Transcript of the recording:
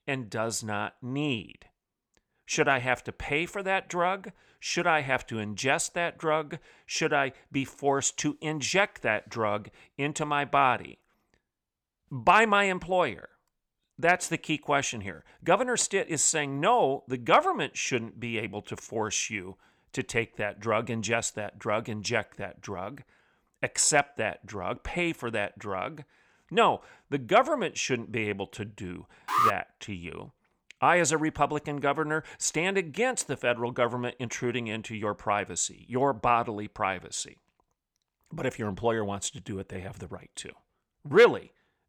and does not need. Should I have to pay for that drug? Should I have to ingest that drug? Should I be forced to inject that drug into my body by my employer? That's the key question here. Governor Stitt is saying no, the government shouldn't be able to force you to take that drug, ingest that drug, inject that drug, accept that drug, pay for that drug. No, the government shouldn't be able to do that to you. I, as a Republican governor, stand against the federal government intruding into your privacy, your bodily privacy. But if your employer wants to do it, they have the right to. Really,